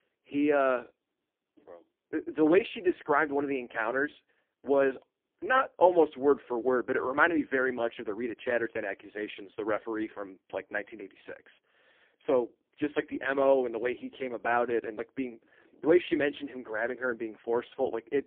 he uh Bro. the way she described one of the encounters was not almost word for word, but it reminded me very much of the Rita Chatterton accusations, the referee from like 1986. So, just like the MO and the way he came about it, and like being the way she mentioned him grabbing her and being forceful, like it,